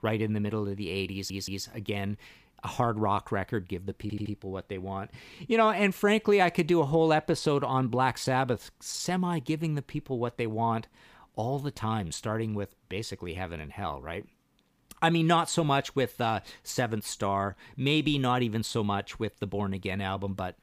right in the middle of the 80s again a hard rock record, give the people what they want. You know, and frankly, I could do a whole episode on Black Sabbath semi giving the people what they want all the time, starting with basically heaven and hell, right? I mean, not so much with uh, Seventh Star, maybe not even so much with the Born Again album, but